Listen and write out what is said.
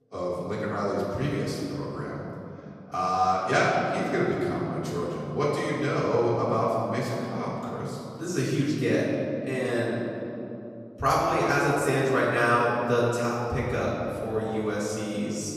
of lincoln riley's previous program uh yeah he's gonna become a trojan what do you know about mason cobb chris this is a huge get and probably as it stands right now the top pickup for usc's